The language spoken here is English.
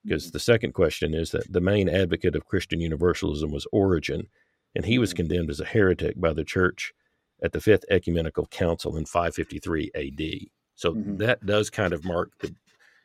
because mm-hmm. the second question is that the main advocate of Christian universalism was Origin. And he was mm-hmm. condemned as a heretic by the church at the Fifth Ecumenical Council in 553 AD. So mm-hmm. that does kind of mark the